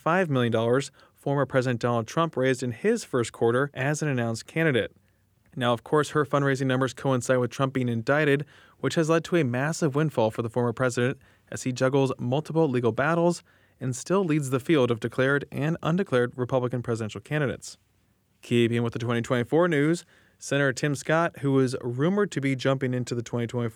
million. Former President Donald Trump raised in his first quarter as an announced candidate. Now, of course, her fundraising numbers coincide with Trump being indicted, which has led to a massive windfall for the former president as he juggles multiple legal battles and still leads the field of declared and undeclared Republican presidential candidates. Keeping with the 2024 news, Senator Tim Scott, who is rumored to be jumping into the